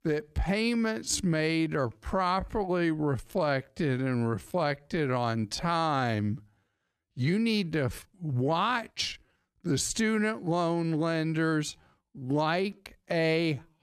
that payments made are properly reflected and reflected on time you need to f- watch the student loan lenders like a